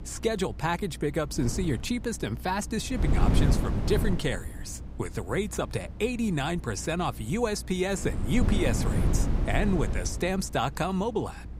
Schedule package pickups and see your cheapest and fastest shipping options from different carriers. With rates up to 89% off USPS and UPS rates. And with the Stamps.com mobile app,